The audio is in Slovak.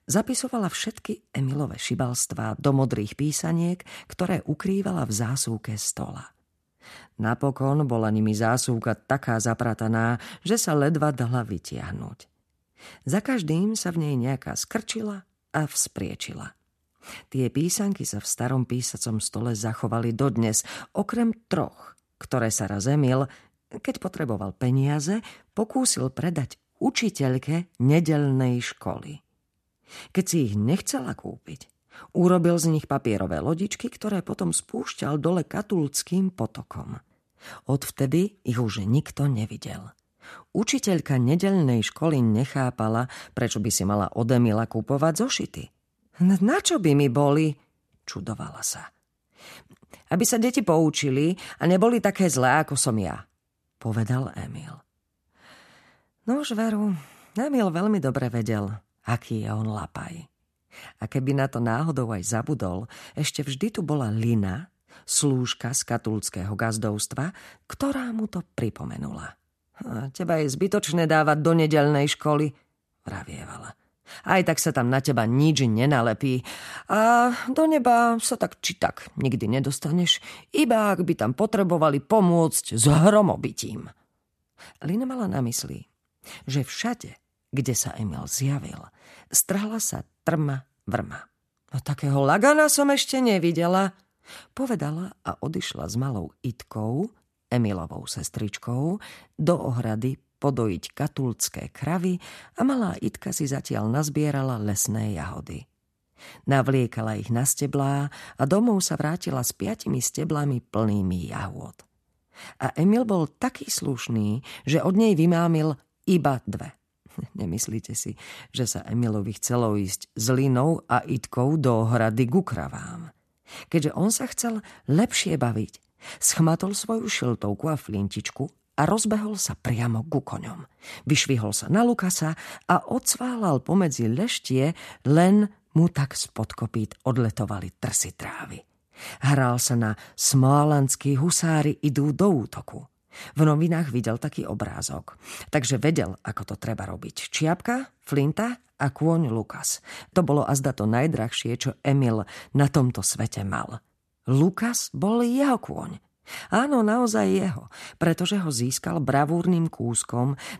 zapisovala všetky Emilové šibalstvá do modrých písaniek, ktoré ukrývala v zásuvke stola. Napokon bola nimi zásuvka taká zaprataná, že sa ledva dala vytiahnuť. Za každým sa v nej nejaká skrčila a vzpriečila. Tie písanky sa v starom písacom stole zachovali dodnes, okrem troch, ktoré sa razemil, keď potreboval peniaze, pokúsil predať učiteľke nedelnej školy. Keď si ich nechcela kúpiť, urobil z nich papierové lodičky, ktoré potom spúšťal dole katulckým potokom. Odvtedy ich už nikto nevidel. Učiteľka nedelnej školy nechápala, prečo by si mala odemila kúpovať zošity. Na čo by mi boli? Čudovala sa aby sa deti poučili a neboli také zlé, ako som ja, povedal Emil. No už veru, Emil veľmi dobre vedel, aký je on lapaj. A keby na to náhodou aj zabudol, ešte vždy tu bola Lina, slúžka z katulského gazdovstva, ktorá mu to pripomenula. Ha, teba je zbytočné dávať do nedelnej školy, vravievala. Aj tak sa tam na teba nič nenalepí. A do neba sa tak či tak nikdy nedostaneš, iba ak by tam potrebovali pomôcť s hromobitím. Lina mala na mysli, že všade, kde sa Emil zjavil, strhla sa trma vrma. takého lagana som ešte nevidela, povedala a odišla s malou itkou, Emilovou sestričkou, do ohrady podojiť katulcké kravy a malá Itka si zatiaľ nazbierala lesné jahody. Navliekala ich na steblá a domov sa vrátila s piatimi steblami plnými jahôd. A Emil bol taký slušný, že od nej vymámil iba dve. Nemyslíte si, že sa Emilovi chcelo ísť s linou a itkou do hrady Gukravám. Keďže on sa chcel lepšie baviť, schmatol svoju šiltovku a flintičku a rozbehol sa priamo ku koňom. Vyšvihol sa na Lukasa a po pomedzi leštie, len mu tak spod kopít odletovali trsy trávy. Hral sa na smálanský husári idú do útoku. V novinách videl taký obrázok, takže vedel, ako to treba robiť. Čiapka, flinta a kôň Lukas. To bolo azda to najdrahšie, čo Emil na tomto svete mal. Lukas bol jeho kôň, Áno, naozaj jeho, pretože ho získal bravúrnym kúskom